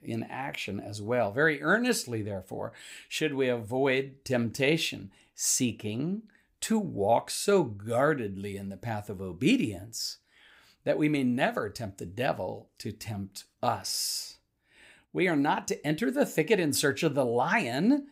in action as well. very earnestly, therefore, should we avoid temptation, seeking to walk so guardedly in the path of obedience that we may never tempt the devil to tempt us. we are not to enter the thicket in search of the lion.